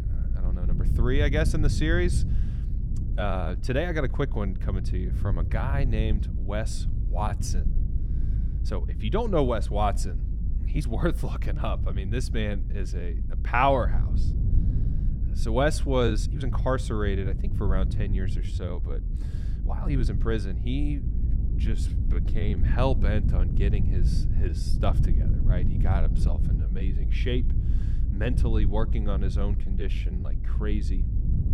I don't know, number three, I guess, in the series. Uh, today, I got a quick one coming to you from a guy named Wes Watson so if you don't know wes watson he's worth looking up i mean this man is a, a powerhouse so wes was he was incarcerated i think for around 10 years or so but while he was in prison he just became hell-bent on getting his his stuff together right he got himself in amazing shape mentally working on his own condition like crazy